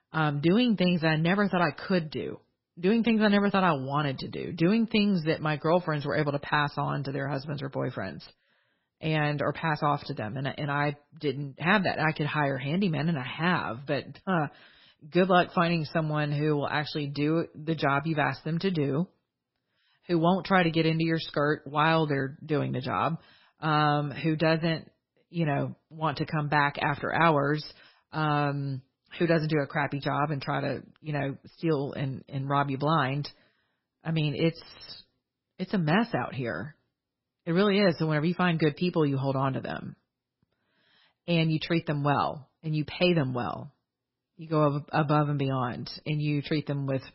um, doing things that I never thought I could do doing things i never thought i wanted to do doing things that my girlfriends were able to pass on to their husbands or boyfriends and or pass off to them and and i didn't have that i could hire handymen and i have but uh, good luck finding someone who will actually do the job you've asked them to do who won't try to get into your skirt while they're doing the job um who doesn't you know want to come back after hours um who doesn't do a crappy job and try to, you know, steal and, and rob you blind. I mean, it's it's a mess out here. It really is. So whenever you find good people, you hold on to them. And you treat them well and you pay them well. You go above and beyond and you treat them with